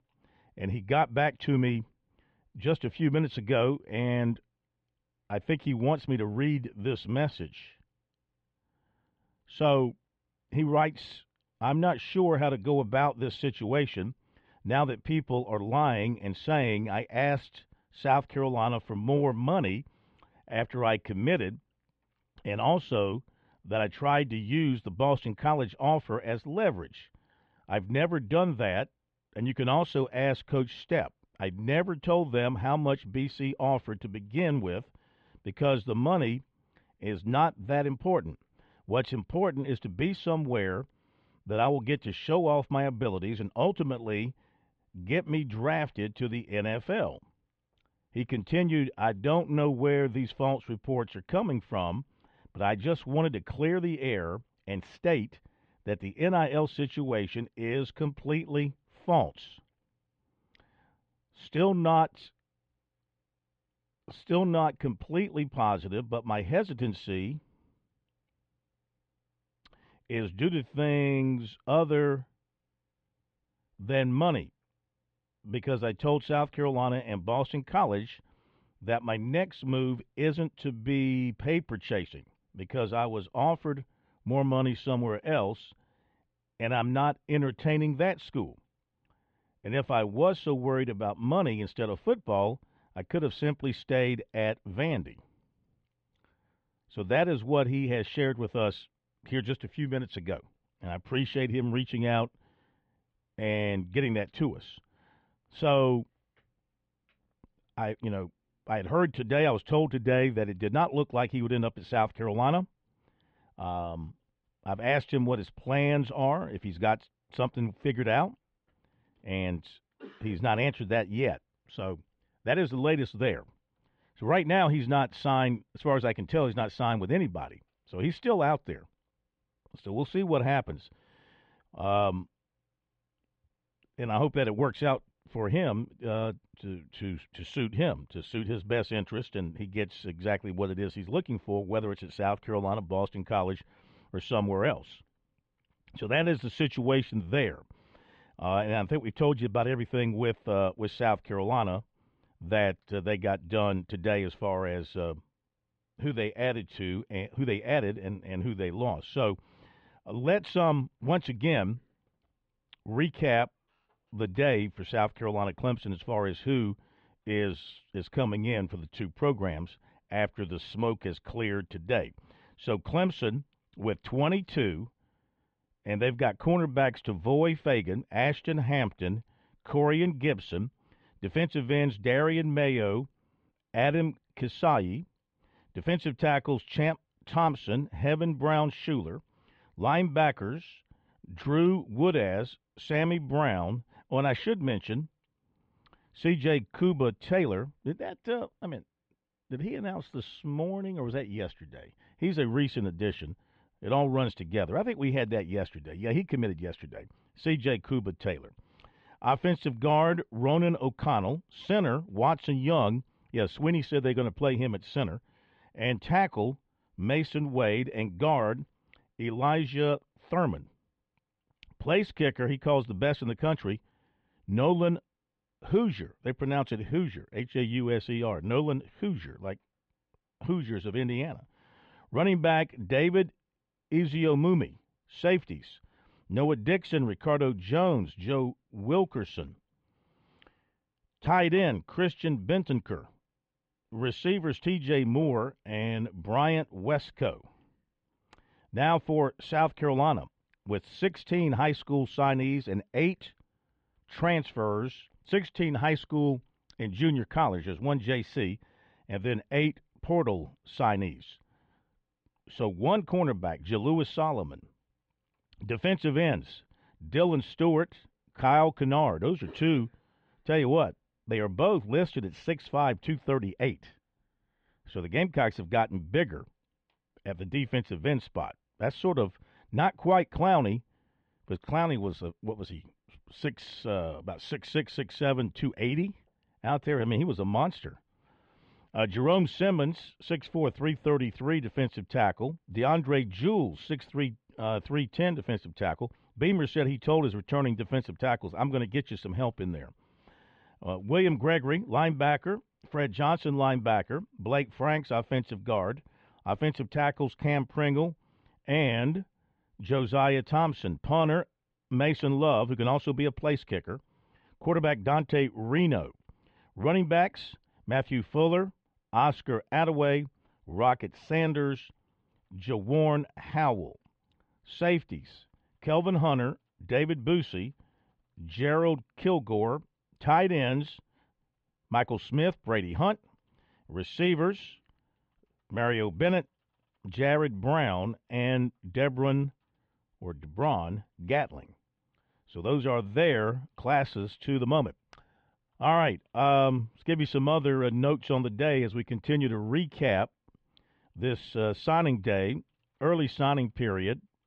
And he got back to me just a few minutes ago, and I think he wants me to read this message. So he writes I'm not sure how to go about this situation now that people are lying and saying, I asked. South Carolina for more money after I committed, and also that I tried to use the Boston College offer as leverage. I've never done that, and you can also ask Coach Step. I never told them how much BC offered to begin with because the money is not that important. What's important is to be somewhere that I will get to show off my abilities and ultimately get me drafted to the NFL he continued i don't know where these false reports are coming from but i just wanted to clear the air and state that the nil situation is completely false still not still not completely positive but my hesitancy is due to things other than money because i told south carolina and boston college that my next move isn't to be paper chasing because i was offered more money somewhere else and i'm not entertaining that school and if i was so worried about money instead of football i could have simply stayed at vandy so that is what he has shared with us here just a few minutes ago and i appreciate him reaching out and getting that to us so i, you know, i had heard today, i was told today that it did not look like he would end up in south carolina. Um, i've asked him what his plans are, if he's got something figured out, and he's not answered that yet. so that is the latest there. so right now he's not signed, as far as i can tell, he's not signed with anybody. so he's still out there. so we'll see what happens. Um, and i hope that it works out for him uh, to, to to suit him, to suit his best interest, and he gets exactly what it is he's looking for, whether it's at south carolina, boston college, or somewhere else. so that is the situation there. Uh, and i think we've told you about everything with uh, with south carolina that uh, they got done today as far as uh, who they added to and who they added and, and who they lost. so uh, let's um, once again recap. The day for South Carolina, Clemson, as far as who is is coming in for the two programs after the smoke has cleared today. So Clemson with 22, and they've got cornerbacks Tavoy Fagan, Ashton Hampton, Corey Gibson, defensive ends Darian Mayo, Adam Kisai, defensive tackles Champ Thompson, Heaven Brown Schuler, linebackers Drew Woodas, Sammy Brown. Oh, and I should mention CJ Kuba Taylor. Did that, uh, I mean, did he announce this morning or was that yesterday? He's a recent addition. It all runs together. I think we had that yesterday. Yeah, he committed yesterday. CJ Kuba Taylor. Offensive guard, Ronan O'Connell. Center, Watson Young. Yeah, Sweeney said they're going to play him at center. And tackle, Mason Wade. And guard, Elijah Thurman. Place kicker, he calls the best in the country. Nolan Hoosier. They pronounce it Hoosier, H A U S E R. Nolan Hoosier, like Hoosiers of Indiana. Running back, David Iziomumi, Safeties, Noah Dixon, Ricardo Jones, Joe Wilkerson. Tied in, Christian Bentenker. Receivers, TJ Moore and Bryant Wesco. Now for South Carolina, with 16 high school signees and eight. Transfers, 16 high school and junior colleges, one JC, and then eight portal signees. So one cornerback, Jalewis Solomon. Defensive ends, Dylan Stewart, Kyle Kennard. Those are two. Tell you what, they are both listed at 6'5, 238. So the Gamecocks have gotten bigger at the defensive end spot. That's sort of not quite Clowney, but Clowney was, a, what was he? Six, uh, about 6'6, six, 6'7, six, six, 280 out there. I mean, he was a monster. Uh, Jerome Simmons, six four three thirty three defensive tackle. DeAndre Jules, 6'3, 3'10 uh, defensive tackle. Beamer said he told his returning defensive tackles, I'm going to get you some help in there. Uh, William Gregory, linebacker. Fred Johnson, linebacker. Blake Franks, offensive guard. Offensive tackles, Cam Pringle and Josiah Thompson, punter. Mason Love, who can also be a place kicker. Quarterback Dante Reno. Running backs Matthew Fuller, Oscar Attaway, Rocket Sanders, Jaworn Howell. Safeties Kelvin Hunter, David Boosey, Gerald Kilgore. Tight ends Michael Smith, Brady Hunt. Receivers Mario Bennett, Jared Brown, and Debron or Debron Gatling. So, those are their classes to the moment. All right. Um, let's give you some other uh, notes on the day as we continue to recap this uh, signing day, early signing period